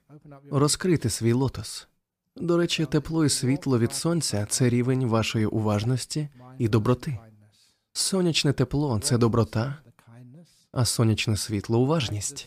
Розкрити свій лотос. До речі, тепло і світло від сонця це рівень вашої уважності і доброти. Сонячне тепло це доброта, а сонячне світло